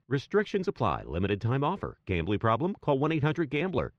Restrictions apply. Limited time offer. Gambling problem? Call 1 800 Gambler.